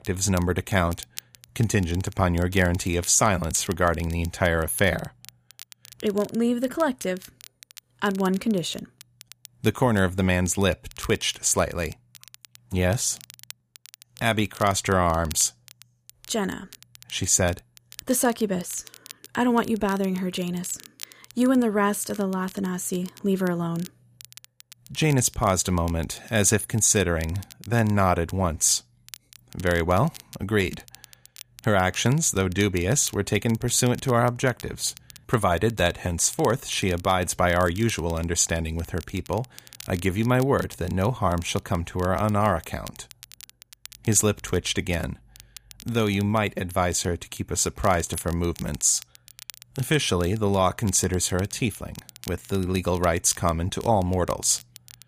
numbered account, contingent upon your guarantee of silence regarding the entire affair." "it won't leave the collective." "on one condition." the corner of the man's lip twitched slightly. "yes?" abby crossed her arms. "jenna," she said. "the succubus. i don't want you bothering her, janus. You and the rest of the lathanassi leave her alone. Janus paused a moment as if considering, then nodded once, very well, agreed. her actions, though dubious, were taken pursuant to our objectives, provided that henceforth she abides by our usual understanding with her people. I give you my word that no harm shall come to her on our account. His lip twitched again, though you might advise her to keep a surprise of her movements. Officially, the law considers her a tiefling with the legal rights common to all mortals.